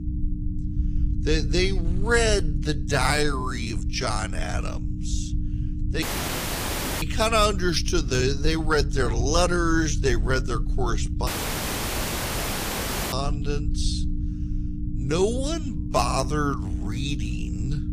they, they read the diary of John Adams. They kind of understood that they read their letters, they read their correspondence. No one bothered reading